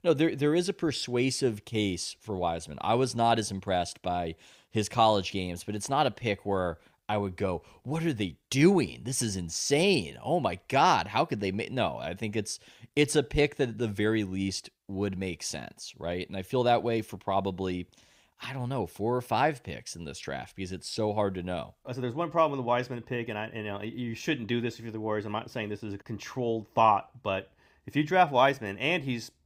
no, there there is a persuasive case for Wiseman. I was not as impressed by his college games, but it's not a pick where I would go, What are they doing? This is insane. Oh my god, how could they make no I think it's it's a pick that at the very least would make sense, right? And I feel that way for probably I don't know four or five picks in this draft because it's so hard to know. So there's one problem with the Wiseman pick, and I you, know, you shouldn't do this if you're the Warriors. I'm not saying this is a controlled thought, but if you draft Wiseman and he's